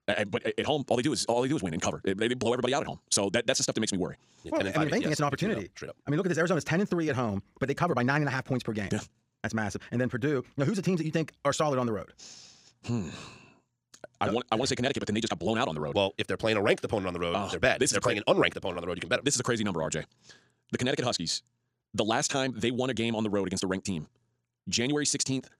I, I, but at home, all they do is all they do is win and cover. They, they blow everybody out at home. So that, that's the stuff that makes me worry. Well, yeah, 10 and I five, mean, if anything, eight, yes. it's an opportunity. Up. Straight up. I mean, look at this. Arizona's 10 and three at home, but they cover by nine and a half points per game. Yeah. That's massive. And then Purdue. You now, who's the teams that you think are solid on the road? Hmm. No. I, want, I want to say Connecticut, but then they just got blown out on the road. Well, if they're playing a ranked opponent on the road, uh, they're bad. This if is they're play- playing an unranked opponent on the road, you can bet them. This is a crazy number, RJ. The Connecticut Huskies. The last time they won a game on the road against a ranked team, January 16th,